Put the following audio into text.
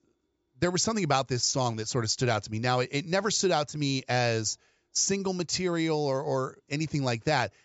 there was something about this song that sort of stood out to me now it, it never stood out to me as. Single material or, or anything like that.